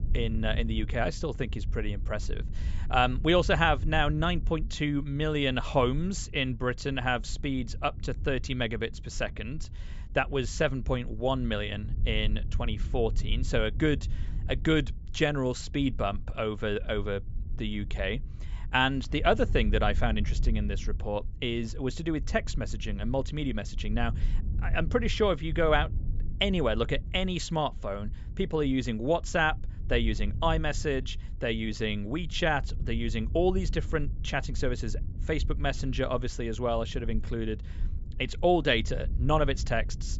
in uh, in the UK, I still think is pretty impressive. Um, we also have now 9.2 million homes in Britain have speeds up to 30 megabits per second. That was 7.1 million in 2014, so a good a good general speed bump over over the UK. And the other thing that I found interesting in this report is was to do with text messaging and multimedia messaging. Now, I'm pretty sure if you go out. Anywhere, look at any smartphone, people are using WhatsApp, they're using iMessage, they're using WeChat, they're using all these different chatting services. Facebook Messenger, obviously, as well, I should have included. It's all data, none of its texts,